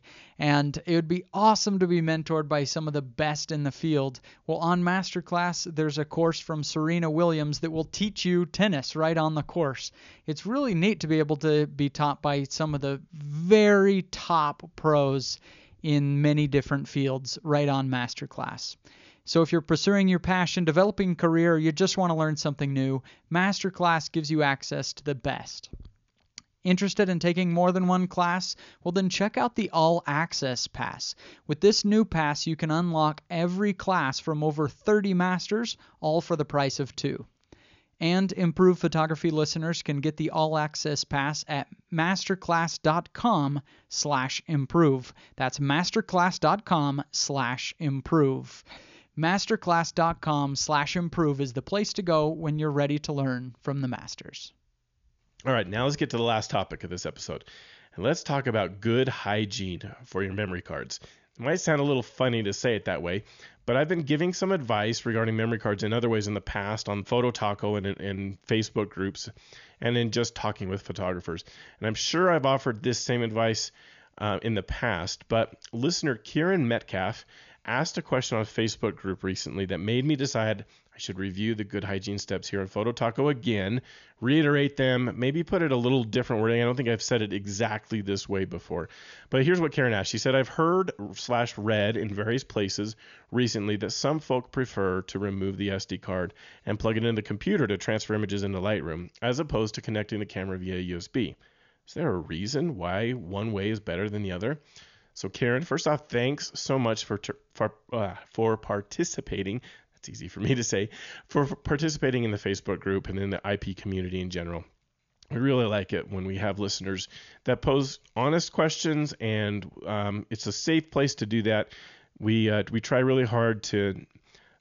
And it would be awesome to be mentored by some of the best in the field. Well, on Masterclass, there's a course from Serena Williams that will teach you tennis right on the course. It's really neat to be able to be taught by some of the very top pros in many different fields right on Masterclass. So if you're pursuing your passion, developing career, or you just want to learn something new, MasterClass gives you access to the best. Interested in taking more than one class? Well, then check out the all access pass. With this new pass, you can unlock every class from over 30 masters all for the price of 2. And improve photography listeners can get the all access pass at masterclass.com/improve. That's masterclass.com/improve. Masterclass.com/improve is the place to go when you're ready to learn from the masters. All right, now let's get to the last topic of this episode, and let's talk about good hygiene for your memory cards. It might sound a little funny to say it that way, but I've been giving some advice regarding memory cards in other ways in the past on Photo Taco and in Facebook groups, and in just talking with photographers. And I'm sure I've offered this same advice uh, in the past, but listener Kieran Metcalf asked a question on a Facebook group recently that made me decide I should review the good hygiene steps here on Photo Taco again, reiterate them, maybe put it a little different wording. I don't think I've said it exactly this way before. But here's what Karen asked. She said, I've heard slash read in various places recently that some folk prefer to remove the SD card and plug it into the computer to transfer images into Lightroom, as opposed to connecting the camera via USB. Is there a reason why one way is better than the other? So Karen, first off, thanks so much for for, uh, for participating, that's easy for me to say, for, for participating in the Facebook group and in the IP community in general. I really like it when we have listeners that pose honest questions and um, it's a safe place to do that. We, uh, we try really hard to uh,